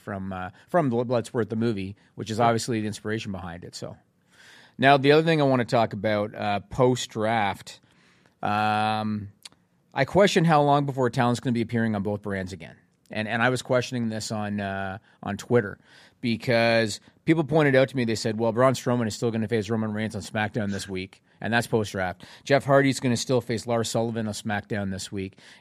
from uh, from Bloodsworth the movie, which is obviously the inspiration behind it. So, now the other thing I want to talk about uh, post draft, um, I question how long before talent's going to be appearing on both brands again. And, and I was questioning this on uh, on Twitter because people pointed out to me. They said, "Well, Braun Strowman is still going to face Roman Reigns on SmackDown this week." And that's post draft. Jeff Hardy's going to still face Lars Sullivan on SmackDown this week,